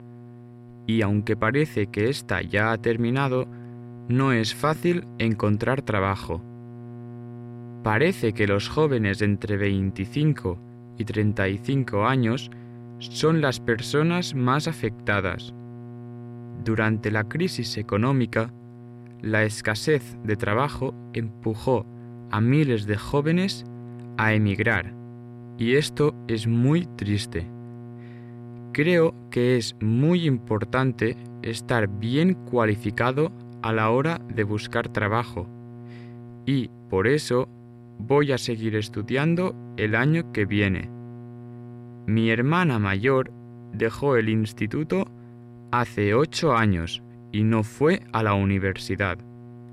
y aunque parece que esta ya ha terminado, no es fácil encontrar trabajo. Parece que los jóvenes entre 25 y 35 años son las personas más afectadas. Durante la crisis económica, la escasez de trabajo empujó a miles de jóvenes a emigrar y esto es muy triste. Creo que es muy importante estar bien cualificado a la hora de buscar trabajo y por eso Voy a seguir estudiando el año que viene. Mi hermana mayor dejó el instituto hace ocho años y no fue a la universidad.